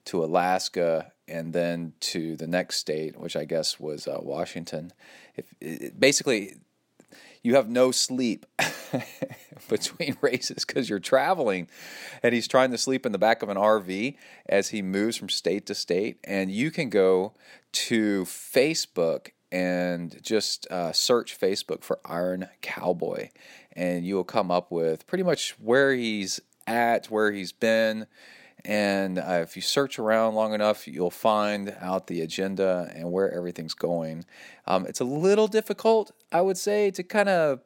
to Alaska and then to the next state, which I guess was uh, Washington. If it, basically. You have no sleep between races because you're traveling and he's trying to sleep in the back of an RV as he moves from state to state. And you can go to Facebook and just search Facebook for Iron Cowboy, and you will come up with pretty much where he's at, where he's been. And uh, if you search around long enough, you'll find out the agenda and where everything's going. Um, it's a little difficult, I would say, to kind of